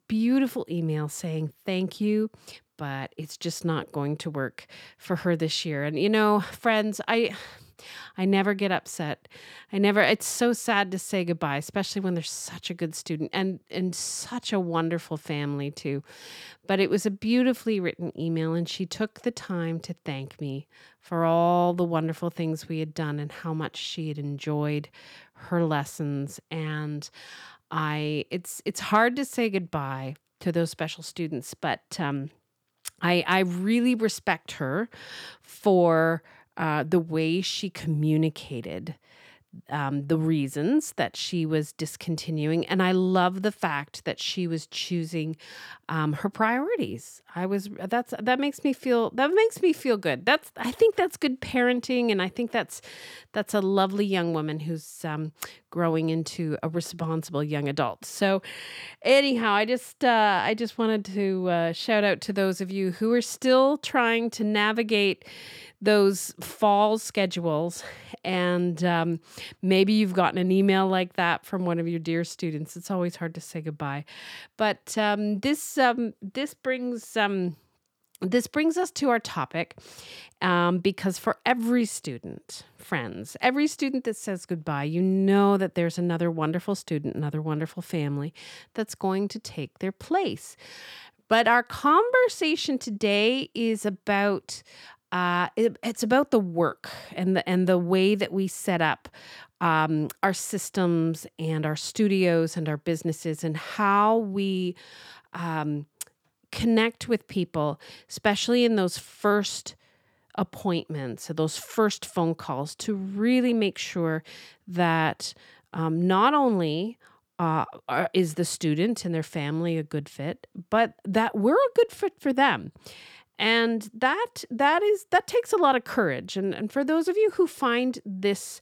beautiful email saying, thank you. But it's just not going to work for her this year. And you know, friends, I, I never get upset. I never. It's so sad to say goodbye, especially when they're such a good student and, and such a wonderful family too. But it was a beautifully written email, and she took the time to thank me for all the wonderful things we had done and how much she had enjoyed her lessons. And I, it's it's hard to say goodbye to those special students, but. Um, I, I really respect her for uh, the way she communicated. Um, the reasons that she was discontinuing, and I love the fact that she was choosing um, her priorities. I was that's that makes me feel that makes me feel good. That's I think that's good parenting, and I think that's that's a lovely young woman who's um, growing into a responsible young adult. So, anyhow, I just uh, I just wanted to uh, shout out to those of you who are still trying to navigate. Those fall schedules, and um, maybe you've gotten an email like that from one of your dear students. It's always hard to say goodbye, but um, this um, this brings um, this brings us to our topic, um, because for every student, friends, every student that says goodbye, you know that there's another wonderful student, another wonderful family that's going to take their place. But our conversation today is about. Uh, it, it's about the work and the and the way that we set up um, our systems and our studios and our businesses and how we um, connect with people, especially in those first appointments or those first phone calls, to really make sure that um, not only uh, is the student and their family a good fit, but that we're a good fit for them and that that is that takes a lot of courage and and for those of you who find this